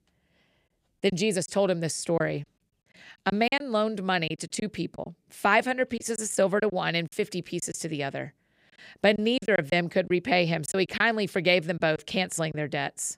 Then Jesus told him this story A man loaned money to two people, 500 pieces of silver to one and 50 pieces to the other. But neither of them could repay him, so he kindly forgave them both, canceling their debts.